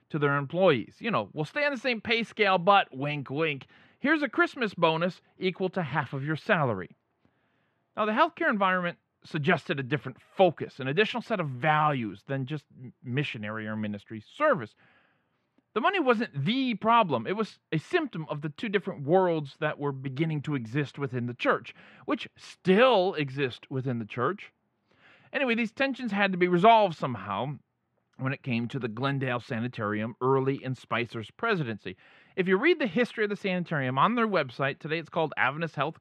to their employees. You know, we'll stay on the same pay scale, but wink, wink, here's a Christmas bonus equal to half of your salary. Now, the healthcare environment suggested a different focus, an additional set of values than just missionary or ministry service. The money wasn't the problem. It was a symptom of the two different worlds that were beginning to exist within the church, which still exist within the church. Anyway, these tensions had to be resolved somehow when it came to the Glendale Sanitarium early in Spicer's presidency. If you read the history of the sanitarium on their website, today it's called Avenous Health